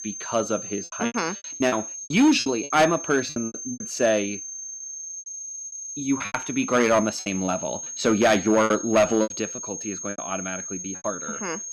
because of his height. Uh-huh. Now, usually I'm a person that would say, You have to be great on the same level. So, yeah, your level of difficulty is going to automatically be harder.